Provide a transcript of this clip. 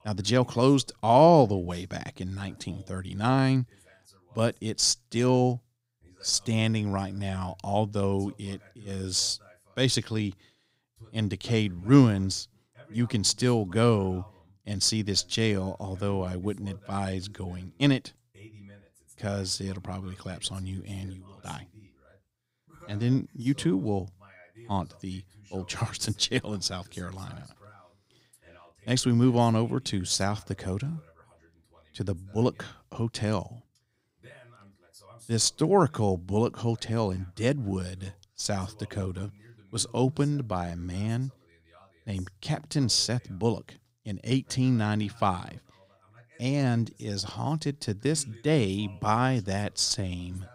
Now, the jail closed all the way back in 1939, but it's still standing right now, although it is basically in decayed ruins. You can still go and see this jail, although I wouldn't advise going in it. Because it'll probably collapse on you and you will die. And then you too will haunt the old Charleston jail in South Carolina. Next, we move on over to South Dakota, to the Bullock Hotel. The historical Bullock Hotel in Deadwood, South Dakota, was opened by a man named Captain Seth Bullock in 1895 and is haunted to this day by that same